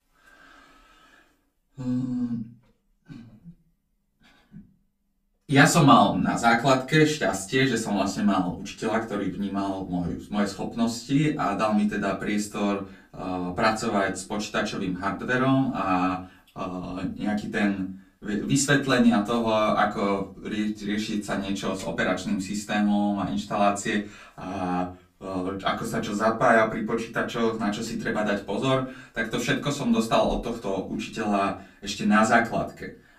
Ja som mal na základke šťastie, že som vlastne mal učiteľa, ktorý vnímal moje schopnosti a dal mi teda priestor pracovať s počítačovým hardverom a nejaký ten vysvetlenia toho, ako riešiť sa niečo s operačným systémom a inštalácie a ako sa čo zapája pri počítačoch, na čo si treba dať pozor, tak to všetko som dostal od tohto učiteľa ešte na základke.